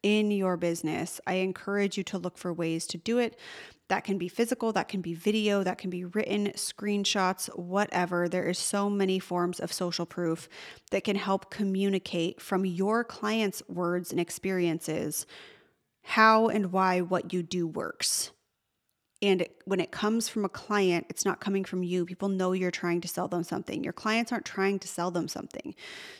in your business i encourage you to look for ways to do it that can be physical that can be video that can be written screenshots whatever there is so many forms of social proof that can help communicate from your clients words and experiences how and why what you do works and when it comes from a client, it's not coming from you. People know you're trying to sell them something. Your clients aren't trying to sell them something.